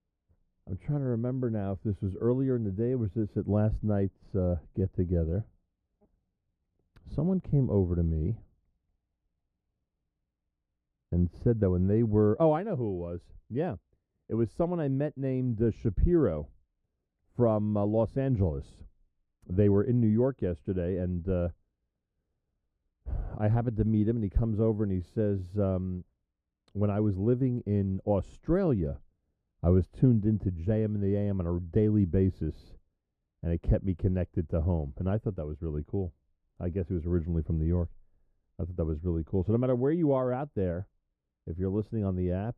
I'm trying to remember now if this was earlier in the day was this at last night's uh, get together? Someone came over to me and said that when they were... Oh, I know who it was. Yeah. It was someone I met named uh, Shapiro from uh, Los Angeles. They were in New York yesterday, and uh, I happened to meet him, and he comes over and he says, um, when I was living in Australia, I was tuned into JM and in the AM on a daily basis, and it kept me connected to home. And I thought that was really cool. I guess he was originally from New York. I thought that was really cool. So no matter where you are out there, if you're listening on the